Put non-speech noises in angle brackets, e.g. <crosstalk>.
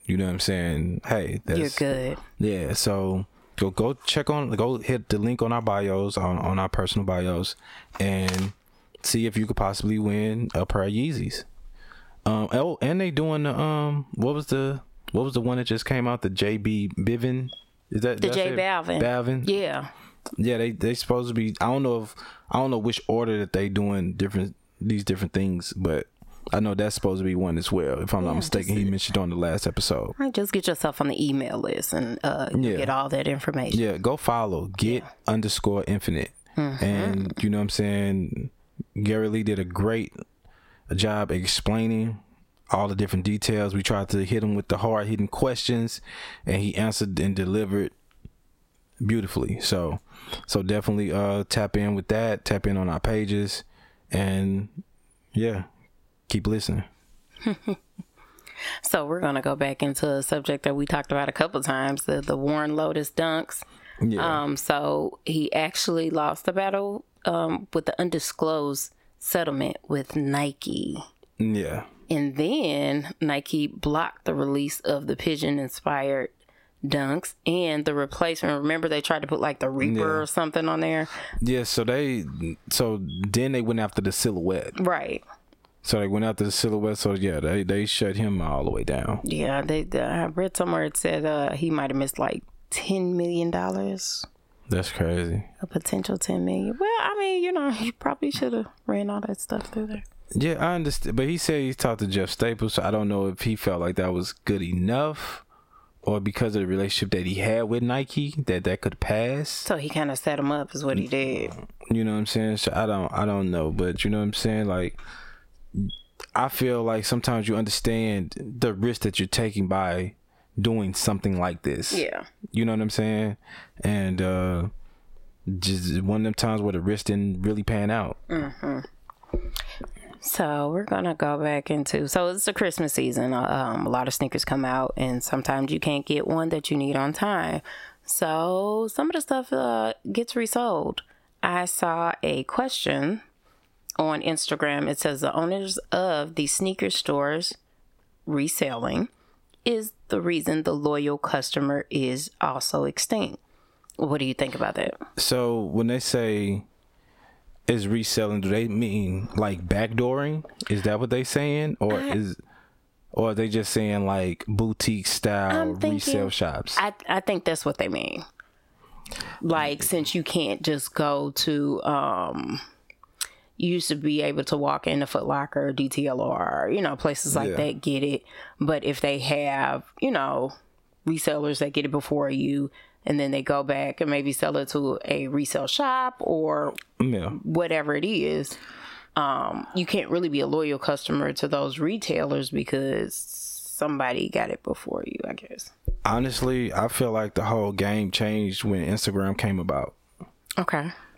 you know what I'm saying? Hey, that's, you're good. Yeah. So go, go check on, go hit the link on our bios on, on our personal bios and see if you could possibly win a pair of Yeezys. Um, Oh, and they doing, the um, what was the, what was the one that just came out? The JB Bivin Is that the J Balvin. Balvin? Yeah. Yeah. They, they supposed to be, I don't know if, I don't know which order that they doing different these different things, but I know that's supposed to be one as well, if I'm yeah, not mistaken. He mentioned it. on the last episode. Right, just get yourself on the email list and uh you yeah. get all that information. Yeah, go follow. Get yeah. underscore infinite. Mm-hmm. And you know what I'm saying? Gary Lee did a great job explaining all the different details. We tried to hit him with the hard hidden questions and he answered and delivered beautifully. So so definitely, uh, tap in with that. Tap in on our pages, and yeah, keep listening. <laughs> so we're gonna go back into a subject that we talked about a couple times: the the Warren Lotus dunks. Yeah. Um. So he actually lost the battle. Um. With the undisclosed settlement with Nike. Yeah. And then Nike blocked the release of the pigeon inspired. Dunks and the replacement. Remember, they tried to put like the Reaper yeah. or something on there, yeah. So, they so then they went after the silhouette, right? So, they went after the silhouette. So, yeah, they they shut him all the way down. Yeah, they I read somewhere it said uh, he might have missed like 10 million dollars. That's crazy. A potential 10 million. Well, I mean, you know, he probably should have ran all that stuff through there. So. Yeah, I understand, but he said he talked to Jeff Staples, so I don't know if he felt like that was good enough or because of the relationship that he had with nike that that could pass so he kind of set him up is what he did you know what i'm saying so i don't i don't know but you know what i'm saying like i feel like sometimes you understand the risk that you're taking by doing something like this yeah you know what i'm saying and uh just one of them times where the risk didn't really pan out Mm-hmm. So, we're going to go back into... So, it's the Christmas season. Um, a lot of sneakers come out, and sometimes you can't get one that you need on time. So, some of the stuff uh, gets resold. I saw a question on Instagram. It says, the owners of the sneaker stores reselling is the reason the loyal customer is also extinct. What do you think about that? So, when they say... Is reselling do they mean like backdooring? Is that what they are saying? Or I, is or are they just saying like boutique style thinking, resale shops? I, I think that's what they mean. Like Maybe. since you can't just go to um you used to be able to walk in a footlocker, DTLR, you know, places like yeah. that get it. But if they have, you know, resellers that get it before you, and then they go back and maybe sell it to a resale shop or yeah. whatever it is. Um, you can't really be a loyal customer to those retailers because somebody got it before you. I guess. Honestly, I feel like the whole game changed when Instagram came about. Okay.